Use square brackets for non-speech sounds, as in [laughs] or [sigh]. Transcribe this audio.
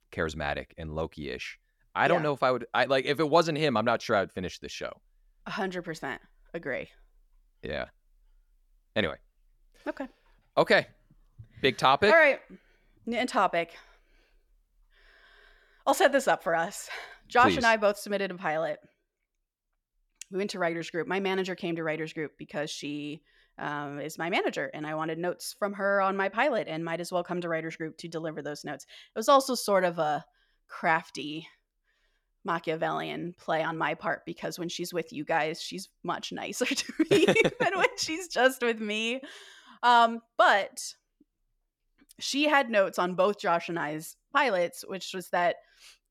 charismatic and Loki ish. I don't yeah. know if I would I like if it wasn't him, I'm not sure I would finish the show. A hundred percent agree. Yeah. Anyway. Okay. Okay. Big topic. All right. And topic. I'll set this up for us. Josh Please. and I both submitted a pilot. We went to writers group my manager came to writers group because she um, is my manager and i wanted notes from her on my pilot and might as well come to writers group to deliver those notes it was also sort of a crafty machiavellian play on my part because when she's with you guys she's much nicer to me [laughs] than when she's just with me um, but she had notes on both josh and i's pilots which was that